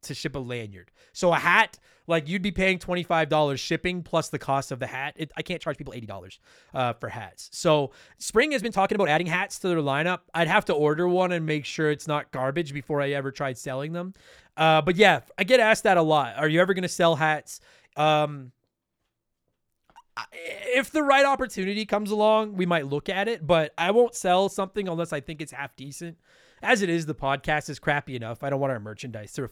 to ship a lanyard. So a hat, like you'd be paying $25 shipping plus the cost of the hat. It I can't charge people $80 uh for hats. So Spring has been talking about adding hats to their lineup. I'd have to order one and make sure it's not garbage before I ever tried selling them. Uh but yeah, I get asked that a lot. Are you ever going to sell hats? Um if the right opportunity comes along, we might look at it, but I won't sell something unless I think it's half decent. As it is, the podcast is crappy enough. I don't want our merchandise to